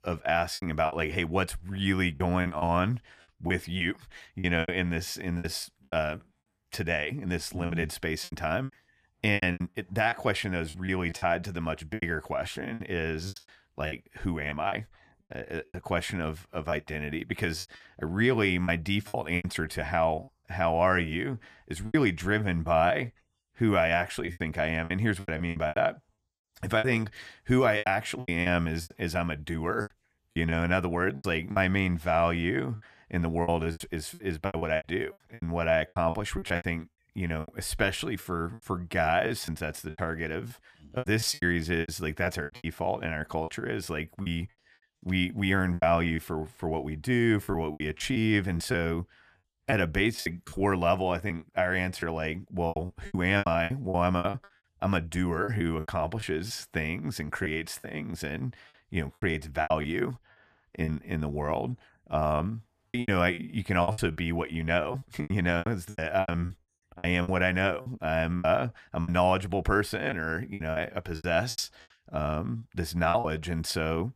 of asking about like, hey, what's really going on with you, you know, in this in this uh, today in this limited space and time, and it, that question is really tied to the much bigger question is like, who am I? A, a question of of identity because I really my default answer to how how are you is really driven by who I actually think I am. And here's what I mean by that. If I think who I actually am is is I'm a doer. You know, in other words, like my main value in the world is is is by what I do and what I accomplish, which I think, you know, especially for for guys, since that's the target of of this series, is like that's our default and our culture is like we we we earn value for for what we do, for what we achieve. And so at a basic core level, I think our answer like, well, who am I? Well, I'm a I'm a doer who accomplishes things and creates things and you know creates value in in the world. Um, but you know, I you can also be what you know, you know, is that I'm um, I am what I know. I'm a, I'm a knowledgeable person or you know, I, I possess um this knowledge and so